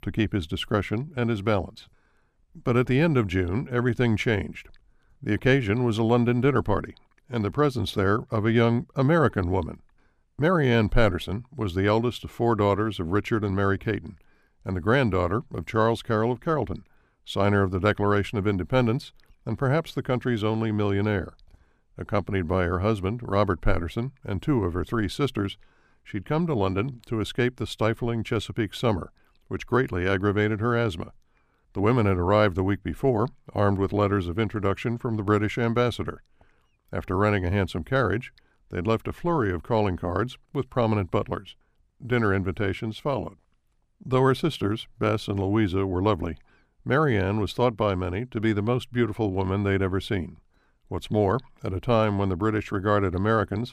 to keep his discretion and his balance. But at the end of June everything changed. The occasion was a London dinner party, and the presence there of a young American woman. Mary Ann Patterson was the eldest of four daughters of Richard and Mary Caton, and the granddaughter of Charles Carroll of Carrollton, signer of the Declaration of Independence, and perhaps the country's only millionaire. Accompanied by her husband, Robert Patterson, and two of her three sisters, She'd come to London to escape the stifling Chesapeake summer, which greatly aggravated her asthma. The women had arrived the week before, armed with letters of introduction from the British ambassador. After running a handsome carriage, they'd left a flurry of calling cards with prominent butlers. Dinner invitations followed. Though her sisters, Bess and Louisa, were lovely, Marianne was thought by many to be the most beautiful woman they'd ever seen. What's more, at a time when the British regarded Americans,